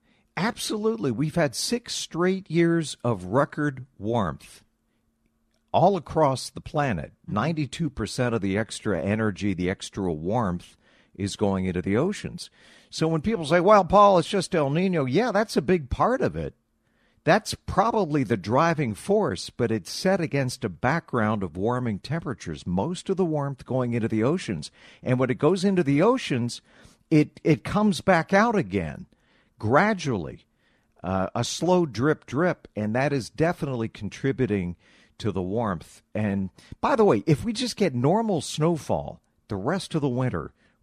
Absolutely. We've had six straight years of record warmth. All across the planet, 92 percent of the extra energy, the extra warmth, is going into the oceans. So when people say, "Well, Paul, it's just El Nino," yeah, that's a big part of it. That's probably the driving force, but it's set against a background of warming temperatures. Most of the warmth going into the oceans, and when it goes into the oceans, it it comes back out again, gradually, uh, a slow drip drip, and that is definitely contributing to the warmth and by the way if we just get normal snowfall the rest of the winter